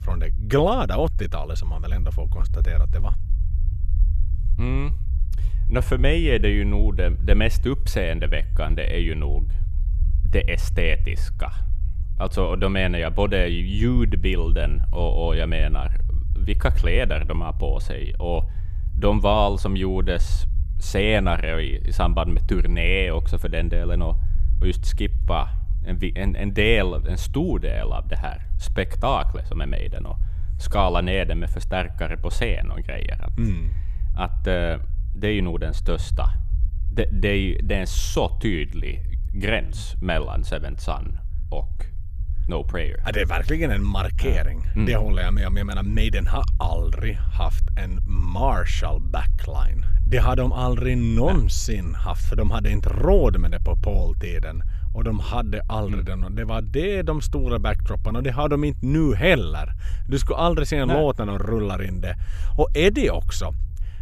från det glada 80-talet som man väl ändå får konstatera att det var? Mm. Men för mig är det ju nog det nog det mest uppseendeväckande är ju nog det estetiska. Alltså, och Då menar jag både ljudbilden och, och jag menar vilka kläder de har på sig. Och de val som gjordes senare i, i samband med turné också för den delen. och, och just skippa en en, en del, en stor del av det här spektaklet som är med i den. Och skala ner det med förstärkare på scen och grejer. Att, mm. att, uh, det är ju nog den största. Det, det, är ju, det är en så tydlig gräns mellan Seven Sun och No Prayer. Ja, det är verkligen en markering. Ja. Mm. Det håller jag med om. Jag menar, Maiden har aldrig haft en Marshall Backline. Det har de aldrig någonsin nej. haft, för de hade inte råd med det på poltiden. Och de hade aldrig mm. det. Det var det, de stora backdropparna. Och det har de inte nu heller. Du ska aldrig se en låt när de rullar in det. Och Eddie också.